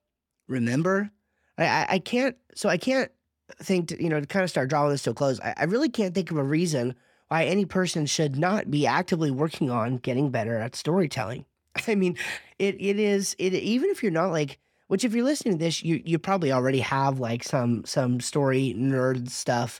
remember. I I, I can't so I can't think to, you know, to kind of start drawing this to a close. I, I really can't think of a reason why any person should not be actively working on getting better at storytelling. I mean, it it is it even if you're not like which, if you're listening to this, you you probably already have like some some story nerd stuff,